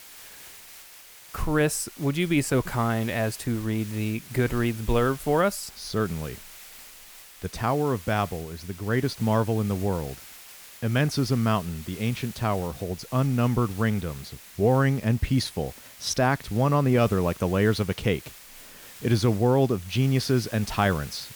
Chris, would you be so kind as to read the Goodreads blurb for us? Certainly. The Tower of Babel is the greatest marvel in the world. Immense as a mountain, the ancient tower holds unnumbered ringdoms, warring and peaceful, stacked one on the other like the layers of a cake. It is a world of geniuses and tyrants,